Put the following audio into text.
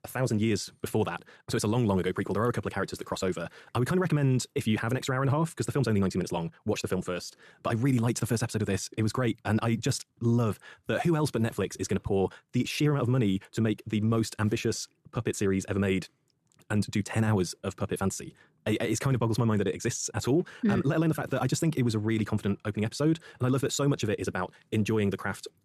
a thousand years before that, so it's a long, long ago prequel. There are a couple of characters that cross over. I would kind of recommend if you have an extra hour and a half, because the film's only 90 minutes long, watch the film first. But I really liked the first episode of this. It was great, and I just love that who else but Netflix is going to pour the sheer amount of money to make the most ambitious puppet series ever made? and do 10 hours of puppet fantasy it it's kind of boggles my mind that it exists at all and mm. um, let alone the fact that i just think it was a really confident opening episode and i love that so much of it is about enjoying the craft